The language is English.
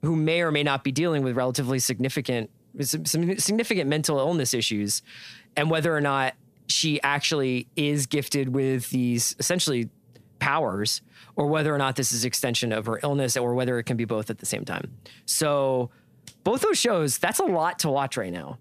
who may or may not be dealing with relatively significant some significant mental illness issues and whether or not she actually is gifted with these essentially powers or whether or not this is an extension of her illness or whether it can be both at the same time so both those shows that's a lot to watch right now